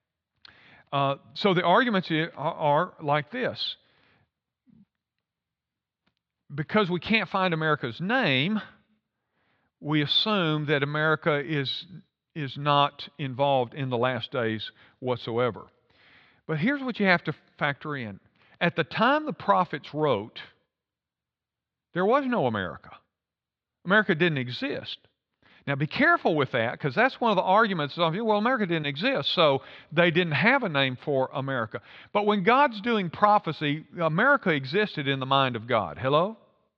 uh, so the arguments are like this. Because we can't find America's name, we assume that America is, is not involved in the last days whatsoever. But here's what you have to factor in. At the time the prophets wrote, there was no America, America didn't exist. Now be careful with that, because that's one of the arguments of you. Well, America didn't exist, so they didn't have a name for America. But when God's doing prophecy, America existed in the mind of God. Hello?